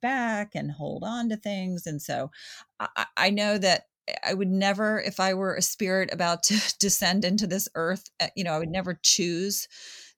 back and hold on to things. And so I, I know that I would never, if I were a spirit about to descend into this earth, you know, I would never choose